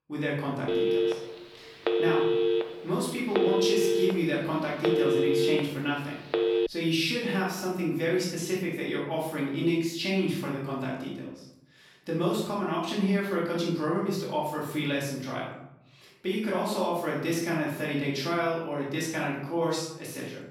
with their contact details. Now, most people won't just give you their contact details in exchange for nothing. So you should have something very specific that you're offering in exchange for the contact details. The most common option here for a coaching program is to offer a free lesson trial. But you could also offer a discounted 30-day trial or a discounted course, etc.